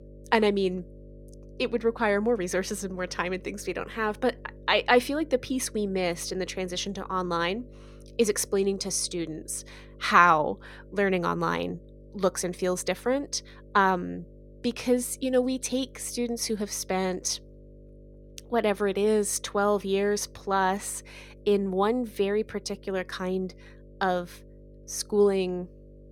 and i mean it would require more resources and more time and things we don't have but i, I feel like the piece we missed in the transition to online is explaining to students how learning online looks and feels different um, because you know we take students who have spent Whatever it is, 12 years plus in one very particular kind of schooling